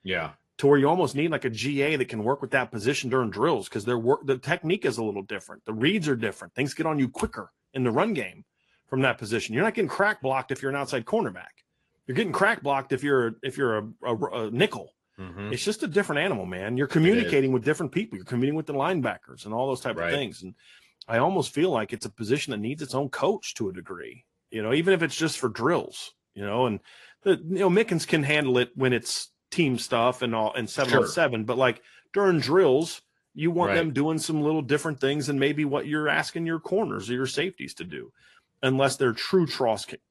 Yeah. To where you almost need like a GA that can work with that position during drills because their work the technique is a little different. The reads are different. Things get on you quicker in the run game from that position. You're not getting crack blocked if you're an outside cornerback. You're getting crack blocked if you're if you're a, a, a nickel. Mm-hmm. It's just a different animal, man. You're communicating with different people. You're communicating with the linebackers and all those type right. of things. And I almost feel like it's a position that needs its own coach to a degree. You know, even if it's just for drills. You know, and the you know Mickens can handle it when it's team stuff and all and seven on sure. seven. But like during drills, you want right. them doing some little different things and maybe what you're asking your corners or your safeties to do, unless they're true cross